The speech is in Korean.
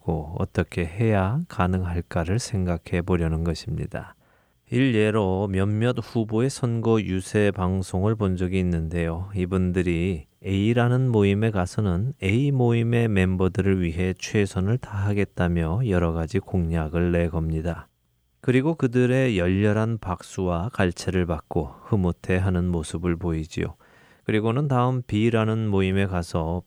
어떻게 해야 가능할까를 생각해 보려는 것입니다. 일례로 몇몇 후보의 선거 유세 방송을 본 적이 있는데요. 이분들이 a라는 모임에 가서는 a 모임의 멤버들을 위해 최선을 다하겠다며 여러 가지 공약을 내 겁니다. 그리고 그들의 열렬한 박수와 갈채를 받고 흐뭇해 하는 모습을 보이지요. 그리고는 다음 B라는 모임에 가서